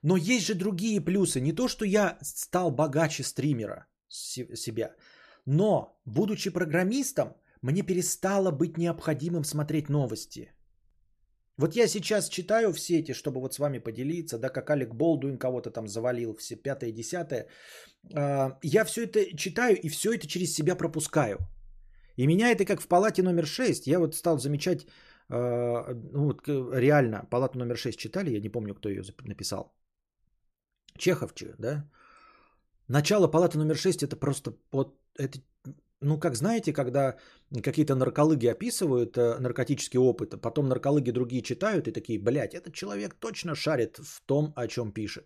Но есть же другие плюсы. Не то, что я стал богаче стримера с- себя, но, будучи программистом, мне перестало быть необходимым смотреть новости. Вот я сейчас читаю все эти, чтобы вот с вами поделиться, да, как Алик Болдуин кого-то там завалил, все пятое-десятое. Я все это читаю и все это через себя пропускаю. И меня это как в палате номер шесть. Я вот стал замечать, ну, вот, реально, палату номер шесть читали, я не помню, кто ее написал. Чеховчи, да. Начало палаты номер шесть это просто вот это ну, как знаете, когда какие-то наркологи описывают э, наркотический опыт, а потом наркологи другие читают и такие, блядь, этот человек точно шарит в том, о чем